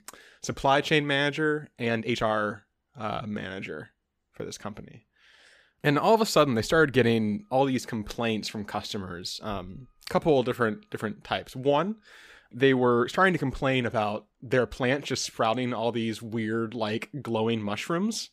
supply chain manager and HR uh, manager for this company. And all of a sudden, they started getting all these complaints from customers, um, a couple of different, different types. One, they were starting to complain about their plant just sprouting all these weird, like, glowing mushrooms,